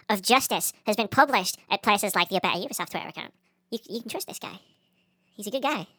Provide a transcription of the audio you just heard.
of justice has been published at places like the Abeta Ubisoft Twitter account? You you can trust this guy. He's a good guy.